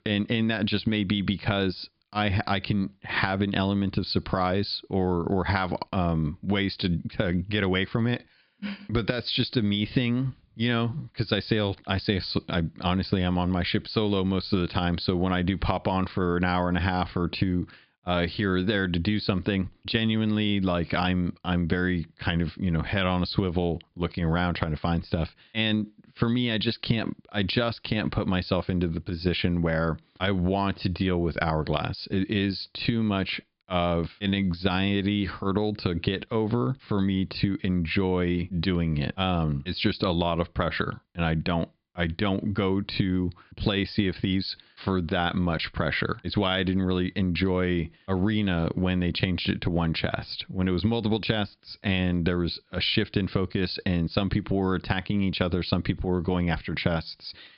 and and that just may be because I I can have an element of surprise or or have um ways to, to get away from it. But that's just a me thing, you know. Because I sail. I say. I honestly, I'm on my ship solo most of the time. So when I do pop on for an hour and a half or two. Uh, here or there to do something genuinely like I'm I'm very kind of you know head on a swivel looking around trying to find stuff and for me I just can't I just can't put myself into the position where I want to deal with hourglass. It is too much of an anxiety hurdle to get over for me to enjoy doing it um It's just a lot of pressure and I don't I don't go to play see if these, for that much pressure. It's why I didn't really enjoy Arena when they changed it to one chest. When it was multiple chests and there was a shift in focus and some people were attacking each other, some people were going after chests,